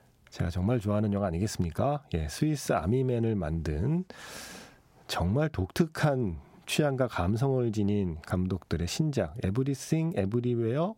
제가 정말 좋아하는 영화 아니겠습니까? 예, 스위스 아미맨을 만든 정말 독특한 취향과 감성을 지닌 감독들의 신작 에브리씽 에브리웨어